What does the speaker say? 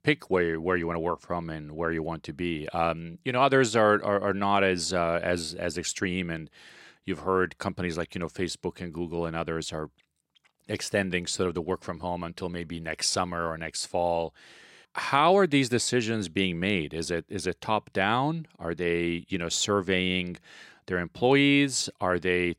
pick where you, where you want to work from and where you want to be. Um, you know, others are are, are not as uh, as as extreme. And you've heard companies like you know Facebook and Google and others are extending sort of the work from home until maybe next summer or next fall. How are these decisions being made? Is it is it top down? Are they you know surveying? Their employees are they